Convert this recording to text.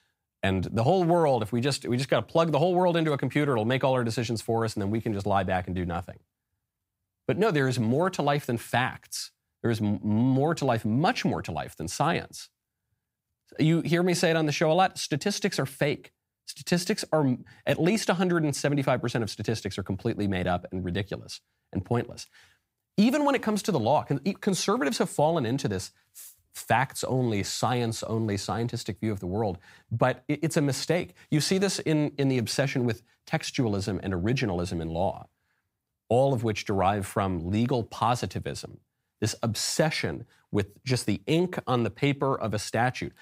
and the whole world if we just we just got to plug the whole world into a computer it'll make all our decisions for us and then we can just lie back and do nothing but no there's more to life than facts there's more to life much more to life than science you hear me say it on the show a lot statistics are fake statistics are at least 175% of statistics are completely made up and ridiculous and pointless even when it comes to the law conservatives have fallen into this Facts only, science only, scientific view of the world, but it's a mistake. You see this in in the obsession with textualism and originalism in law, all of which derive from legal positivism. This obsession with just the ink on the paper of a statute,